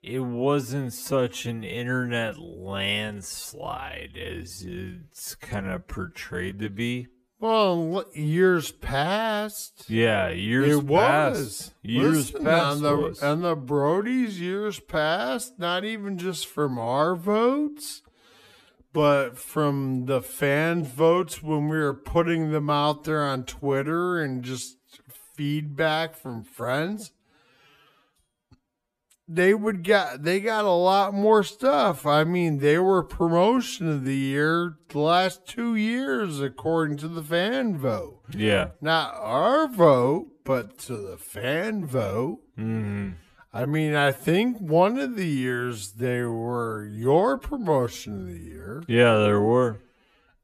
it wasn't such an internet landslide as it's kind of portrayed to be well years past yeah years it past. was years and the, the Brodies years passed not even just from our votes but from the fan votes when we were putting them out there on Twitter and just feedback from friends they would got they got a lot more stuff. I mean, they were promotion of the year the last two years, according to the fan vote. Yeah, not our vote, but to the fan vote. Mm-hmm. I mean, I think one of the years they were your promotion of the year. Yeah, there were.